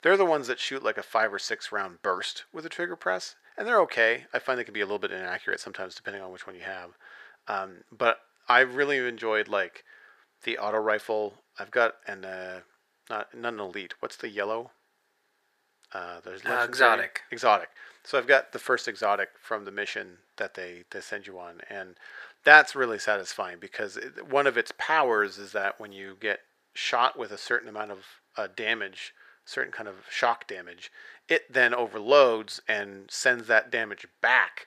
They're the ones that shoot like a five or six round burst with a trigger press, and they're okay. I find they can be a little bit inaccurate sometimes, depending on which one you have. Um, but I really enjoyed like the auto rifle. I've got an, uh, not, not an elite. What's the yellow? Uh, there's uh, exotic, exotic. So I've got the first exotic from the mission that they they send you on, and that's really satisfying because it, one of its powers is that when you get shot with a certain amount of uh, damage, certain kind of shock damage, it then overloads and sends that damage back